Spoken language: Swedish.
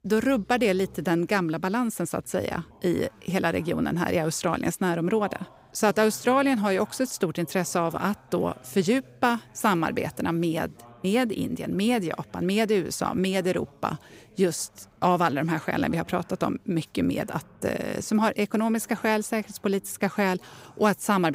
då rubbar det lite den gamla balansen så att säga, i hela regionen här i Australiens närområde. Så att Australien har ju också ett stort intresse av att då fördjupa samarbetena med, med Indien, med Japan, med USA, med Europa. Just av alla de här skälen vi har pratat om mycket med att som har ekonomiska skäl, säkerhetspolitiska skäl och att